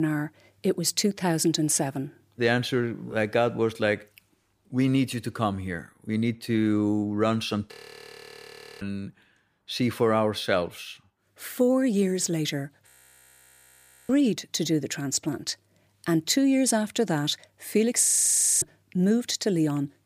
it was 2007. The answer I got was like, we need you to come here. We need to run some tests and see for ourselves. Four years later, agreed to do the transplant. And two years after that, Felix moved to Lyon